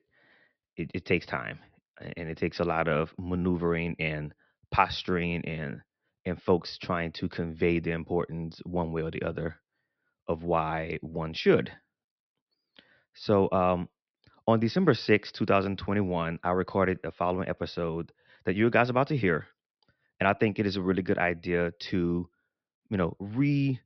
it, it takes time and it takes a lot of maneuvering and posturing and and folks trying to convey the importance one way or the other of why one should. So um, on December 6th, 2021, I recorded the following episode that you guys are about to hear. And I think it is a really good idea to, you know, re